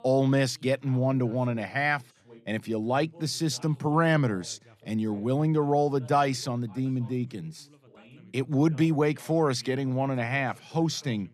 Ole Miss getting one to one and a half, and if you like the system parameters and you're willing to roll the dice on the Demon Deacons. It would be Wake Forest getting one and a half hosting